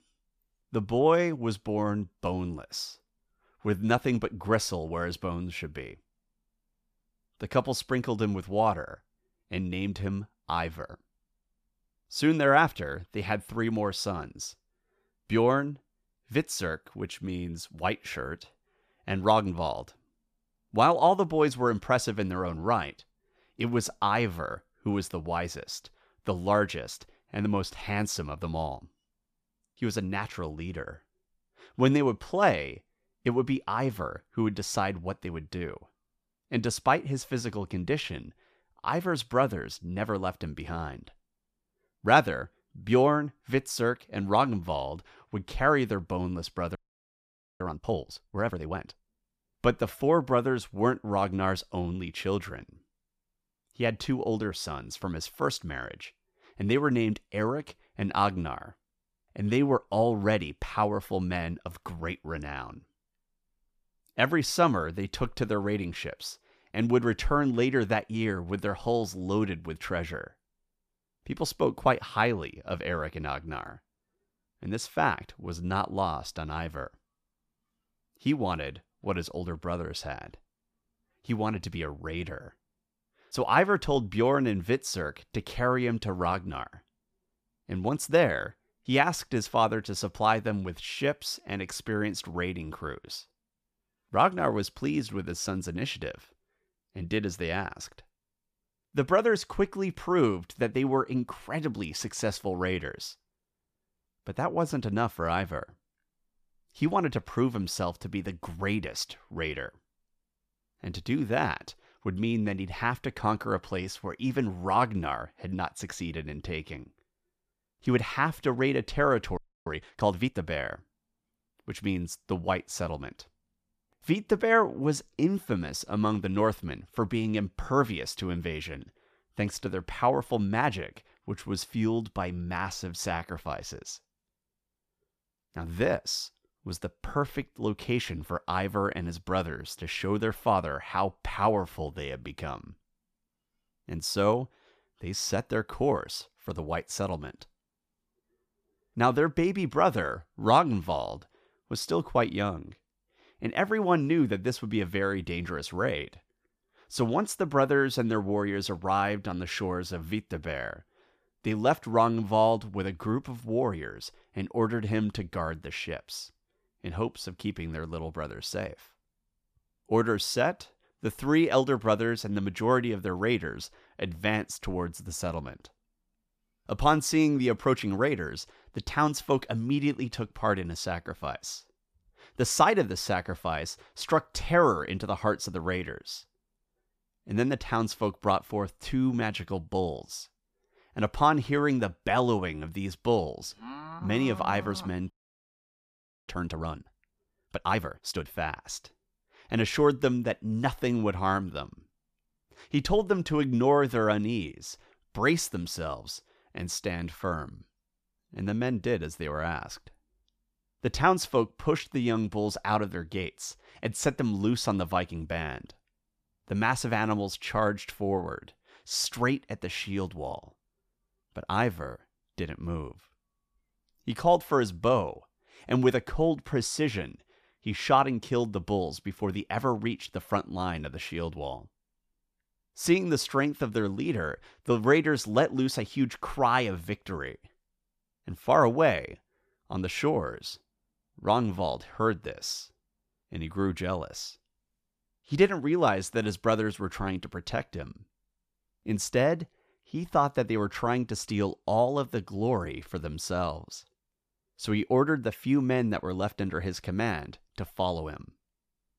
The boy was born boneless, with nothing but gristle where his bones should be. The couple sprinkled him with water and named him. Ivar. Soon thereafter, they had three more sons Bjorn, Vitzirk, which means white shirt, and Ragnvald. While all the boys were impressive in their own right, it was Ivar who was the wisest, the largest, and the most handsome of them all. He was a natural leader. When they would play, it would be Ivar who would decide what they would do, and despite his physical condition, Ivar's brothers never left him behind. Rather, Bjorn, Vitserk, and Ragnvald would carry their boneless brother on poles wherever they went. But the four brothers weren't Ragnar's only children. He had two older sons from his first marriage, and they were named Eric and Agnar, and they were already powerful men of great renown. Every summer they took to their raiding ships and would return later that year with their hulls loaded with treasure. people spoke quite highly of Eric and agnar, and this fact was not lost on ivar. he wanted what his older brothers had. he wanted to be a raider. so ivar told björn and vitzirk to carry him to ragnar, and once there he asked his father to supply them with ships and experienced raiding crews. ragnar was pleased with his son's initiative and did as they asked the brothers quickly proved that they were incredibly successful raiders but that wasn't enough for ivor he wanted to prove himself to be the greatest raider and to do that would mean that he'd have to conquer a place where even ragnar had not succeeded in taking he would have to raid a territory called Vitaber, which means the white settlement. Vit the Bear was infamous among the Northmen for being impervious to invasion, thanks to their powerful magic, which was fueled by massive sacrifices. Now, this was the perfect location for Ivar and his brothers to show their father how powerful they had become. And so they set their course for the white settlement. Now, their baby brother, Ragnvald, was still quite young. And everyone knew that this would be a very dangerous raid. So once the brothers and their warriors arrived on the shores of Witteberg, they left Rangvald with a group of warriors and ordered him to guard the ships, in hopes of keeping their little brother safe. Orders set, the three elder brothers and the majority of their raiders advanced towards the settlement. Upon seeing the approaching raiders, the townsfolk immediately took part in a sacrifice. The sight of the sacrifice struck terror into the hearts of the raiders. And then the townsfolk brought forth two magical bulls. And upon hearing the bellowing of these bulls, many of Ivar's men turned to run. But Ivar stood fast and assured them that nothing would harm them. He told them to ignore their unease, brace themselves, and stand firm. And the men did as they were asked. The townsfolk pushed the young bulls out of their gates and set them loose on the Viking band. The massive animals charged forward, straight at the shield wall. But Ivor didn't move. He called for his bow, and with a cold precision, he shot and killed the bulls before they ever reached the front line of the shield wall. Seeing the strength of their leader, the raiders let loose a huge cry of victory. And far away, on the shores, Rangvald heard this, and he grew jealous. he didn't realize that his brothers were trying to protect him. instead, he thought that they were trying to steal all of the glory for themselves. so he ordered the few men that were left under his command to follow him.